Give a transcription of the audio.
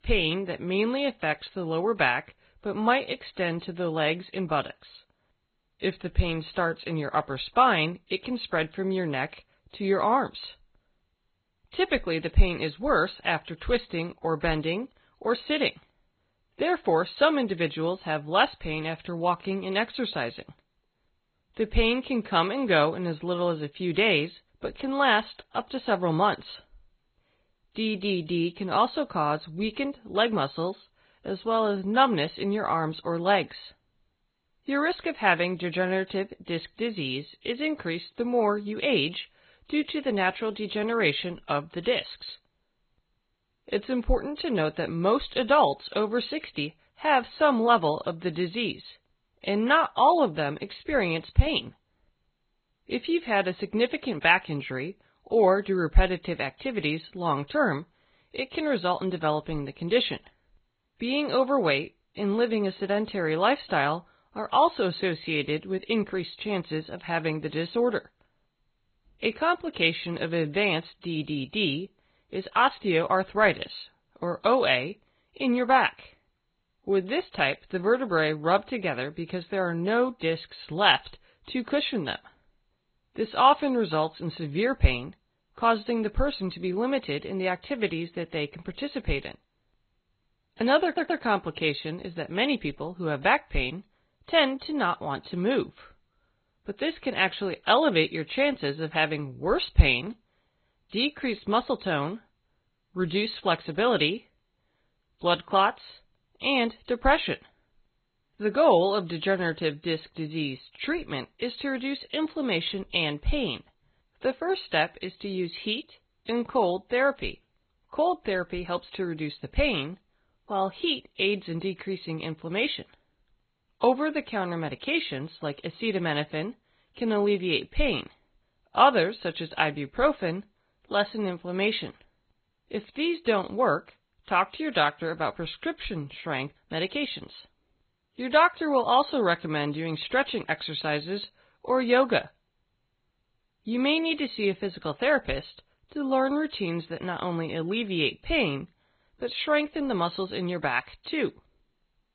pain that mainly affects the lower back but might extend to the legs and buttocks. If the pain starts in your upper spine, it can spread from your neck to your arms. Typically, the pain is worse after twisting or bending or sitting therefore some individuals have less pain after walking and exercising the pain can come and go in as little as a few days but can last up to several months ddd can also cause weakened leg muscles as well as numbness in your arms or legs your risk of having degenerative disc disease is increased the more you age due to the natural degeneration of the discs. It's important to note that most adults over 60 have some level of the disease, and not all of them experience pain. If you've had a significant back injury or do repetitive activities long term, it can result in developing the condition. Being overweight and living a sedentary lifestyle are also associated with increased chances of having the disorder. A complication of advanced DDD. Is osteoarthritis, or OA, in your back. With this type, the vertebrae rub together because there are no discs left to cushion them. This often results in severe pain, causing the person to be limited in the activities that they can participate in. Another complication is that many people who have back pain tend to not want to move, but this can actually elevate your chances of having worse pain, decreased muscle tone, Reduce flexibility, blood clots, and depression. The goal of degenerative disc disease treatment is to reduce inflammation and pain. The first step is to use heat and cold therapy. Cold therapy helps to reduce the pain, while heat aids in decreasing inflammation. Over the counter medications like acetaminophen can alleviate pain, others, such as ibuprofen, lessen inflammation. If these don't work, talk to your doctor about prescription strength medications. Your doctor will also recommend doing stretching exercises or yoga. You may need to see a physical therapist to learn routines that not only alleviate pain, but strengthen the muscles in your back too.